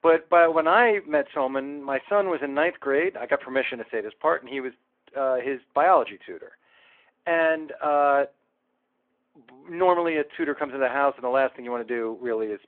But by when I met Solomon, my son was in ninth grade. I got permission to say this part, and he was uh, his biology tutor, and. Uh, normally a tutor comes into the house and the last thing you want to do really is